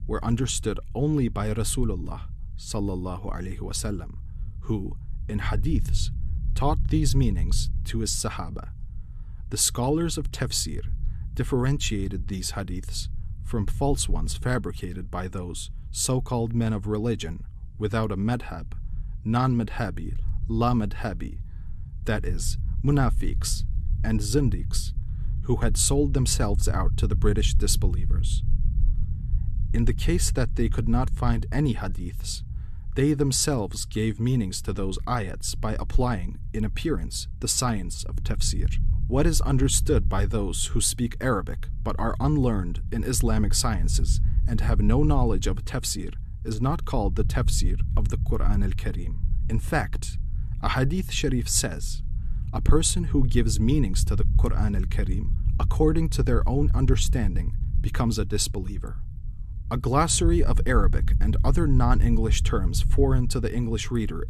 were understood only by Rasulullah, who, in hadiths, taught these meanings to his Sahaba. The scholars of Tafsir differentiated these hadiths from false ones fabricated by those. So called men of religion, without a madhab, non madhabi, la madhabi, that is, munafiks, and zindiks, who had sold themselves out to the British disbelievers. In the case that they could not find any hadiths, they themselves gave meanings to those ayats by applying, in appearance, the science of tafsir. What is understood by those who speak Arabic but are unlearned in Islamic sciences and have no knowledge of Tafsir is not called the Tafsir of the Qur'an al-Karim. In fact, a hadith sharif says, A person who gives meanings to the Qur'an al-Karim according to their own understanding becomes a disbeliever. A glossary of Arabic and other non-English terms foreign to the English reader